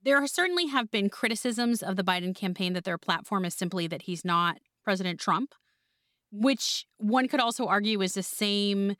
There certainly have been criticisms of the Biden campaign that their platform is simply that he's not President Trump. Which one could also argue is the same